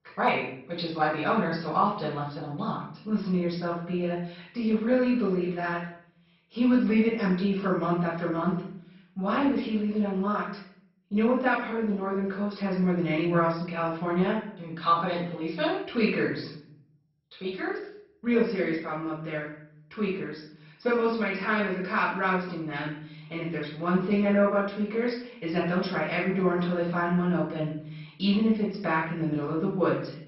Right, which is why the owner so often left it unlocked. Listen to yourself, Bea. Do you really believe that? he would leave it empty for month after month why would he leave it unlocked you know what that part of the northern coast has more than anywhere else in california incompetent policemen. tweakers tweakers real serious problem up there tweakers spent most of my time as a cop rousting them and if there's one thing i know about tweakers is that they'll try every door until they find one open even if it's back in the middle of the woods